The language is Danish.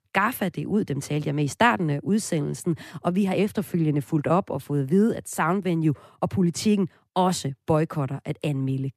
Gaffa det ud, dem talte jeg med i starten af udsendelsen, og vi har efterfølgende fulgt op og fået at vide, at Soundvenue og politikken også boykotter at anmelde